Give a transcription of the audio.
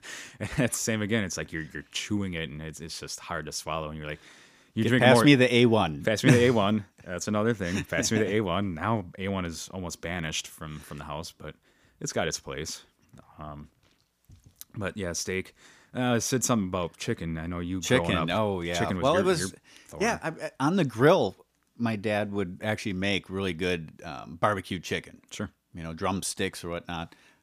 and that's the same again. It's like you're you're chewing it and it's, it's just hard to swallow. And you're like, You're drinking fast me the A one. Fast me the A one. That's another thing. Fast me the A one. Now A one is almost banished from from the house, but it's got its place. Um, but yeah, steak i uh, said something about chicken i know you chicken up, oh yeah chicken was well your, it was yeah, I, on the grill my dad would actually make really good um, barbecue chicken sure you know drumsticks or whatnot